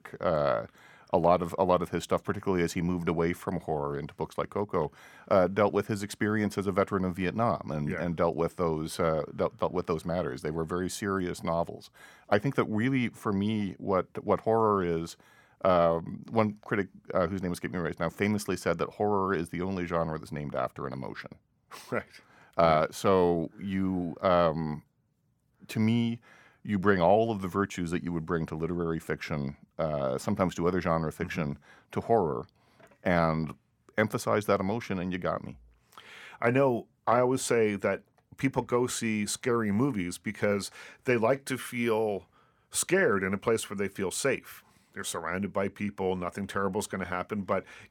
Uh, a lot of a lot of his stuff, particularly as he moved away from horror into books like *Coco*, uh, dealt with his experience as a veteran of Vietnam and, yeah. and dealt with those uh, dealt, dealt with those matters. They were very serious novels. I think that really, for me, what what horror is. Um, one critic uh, whose name escapes me right now famously said that horror is the only genre that is named after an emotion. Right. Uh, so you, um, to me. You bring all of the virtues that you would bring to literary fiction, uh, sometimes to other genre fiction, to horror, and emphasize that emotion. And you got me. I know. I always say that people go see scary movies because they like to feel scared in a place where they feel safe. They're surrounded by people. Nothing terrible is going to happen. But